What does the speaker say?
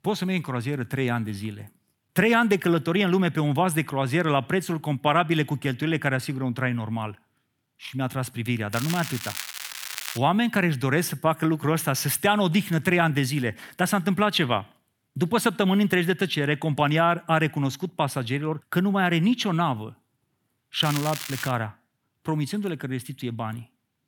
Poți să în croazieră trei ani de zile. Trei ani de călătorie în lume pe un vas de croazieră la prețul comparabile cu cheltuielile care asigură un trai normal. Și mi-a tras privirea, dar numai atâta. Oameni care își doresc să facă lucrul ăsta, să stea în odihnă trei ani de zile. Dar s-a întâmplat ceva. După săptămâni întregi de tăcere, compania a recunoscut pasagerilor că nu mai are nicio navă și a anulat plecarea, promițându-le că restituie banii.